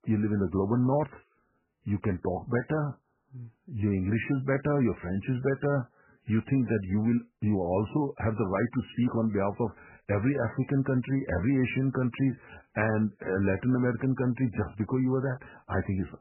you live in the global north, you can talk better, your English is better, your French is better. You think that you will you also have the right to speak on behalf of every African country, every Asian country and a Latin American country just because you are that? I think it's